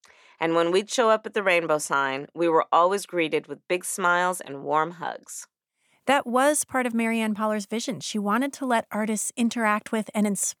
and when we'd show up at the rainbow sign we were always greeted with big smiles and warm hugs. that was part of marianne pollard's vision she wanted to let artists interact with and